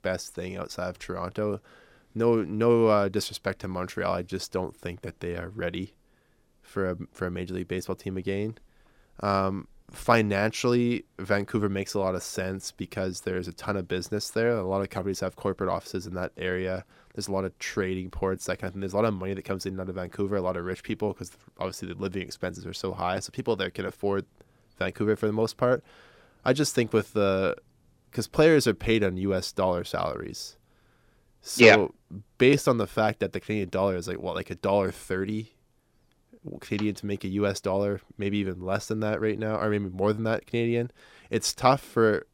best thing outside of toronto no, no uh, disrespect to montreal i just don't think that they are ready for a, for a major league baseball team again um, financially vancouver makes a lot of sense because there's a ton of business there a lot of companies have corporate offices in that area there's a lot of trading ports, that kind of thing. There's a lot of money that comes in out of Vancouver, a lot of rich people, because obviously the living expenses are so high. So people there can afford Vancouver for the most part. I just think with the, because players are paid on US dollar salaries. So yeah. based on the fact that the Canadian dollar is like, what, like a dollar thirty Canadian to make a US dollar, maybe even less than that right now, or maybe more than that Canadian, it's tough for,